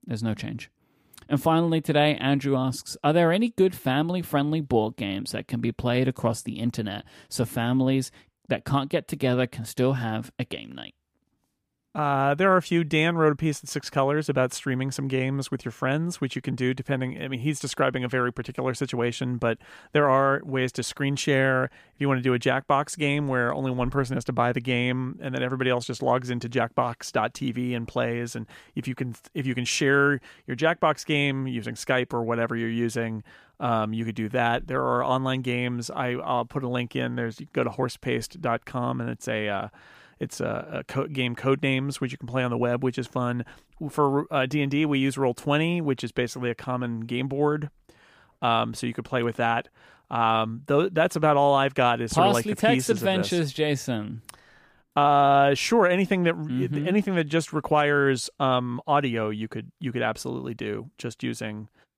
no change. And finally, today Andrew asks: Are there any good family-friendly board games that can be played across the internet so families? can... That can't get together can still have a game night. Uh, there are a few. Dan wrote a piece of six colors about streaming some games with your friends, which you can do depending I mean he's describing a very particular situation, but there are ways to screen share. If you want to do a jackbox game where only one person has to buy the game and then everybody else just logs into Jackbox.tv and plays. And if you can if you can share your Jackbox game using Skype or whatever you're using, um, you could do that. There are online games. I, I'll i put a link in. There's you can go to HorsePaste.com and it's a uh it's a, a co- game, Code Names, which you can play on the web, which is fun. For D and D, we use Roll Twenty, which is basically a common game board. Um, so you could play with that. Um, th- that's about all I've got. Is Parsley sort of like the text adventures, of Jason. Uh, sure. Anything that mm-hmm. anything that just requires um, audio, you could you could absolutely do just using